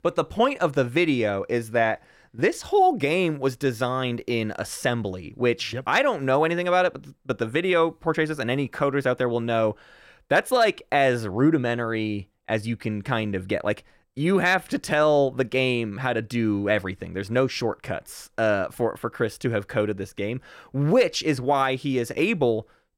But the point of the video is that. This whole game was designed in assembly, which yep. I don't know anything about it, but, but the video portrays this, and any coders out there will know that's like as rudimentary as you can kind of get. Like, you have to tell the game how to do everything. There's no shortcuts uh, for, for Chris to have coded this game, which is why he is able